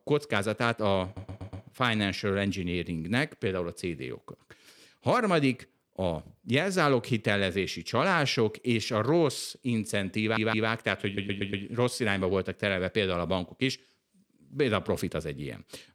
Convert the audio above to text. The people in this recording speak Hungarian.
kockázatát a financial engineeringnek, például a cdok A Harmadik, a jelzálok, hitellezési csalások és a rossz incentívák, tehát hogy rossz irányba voltak terelve például a bankok is, például a profit az egy ilyen